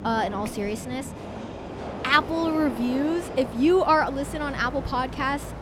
uh, in all seriousness Apple reviews. If you are a listen on Apple Podcasts,